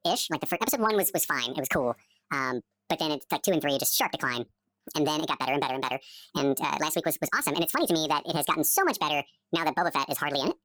ish like the first episode 1 was was fine it was cool um but then it's like two and three just sharp decline, and then it got better and better and better, and uh, last week was was awesome. And it's funny to me that it has gotten so much better now that Boba Fett is hardly in it,